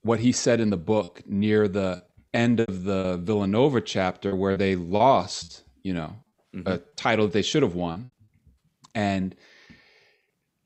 what he said in the book near the end of the Villanova chapter where they lost, you know, mm-hmm. a title they should have won and